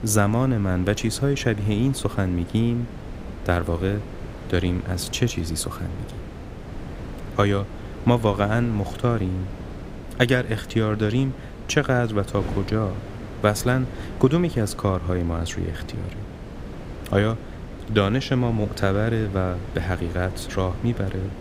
زمان من و چیزهای شبیه این سخن میگیم در واقع داریم از چه چیزی سخن میگیم آیا ما واقعا مختاریم اگر اختیار داریم چقدر و تا کجا و اصلا کدومی که از کارهای ما از روی اختیاره آیا دانش ما معتبره و به حقیقت راه میبره؟